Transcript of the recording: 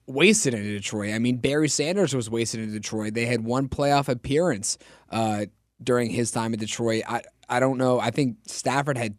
wasted in Detroit. I mean, Barry Sanders was wasted in Detroit. They had one playoff appearance uh, during his time in Detroit. I I don't know. I think Stafford had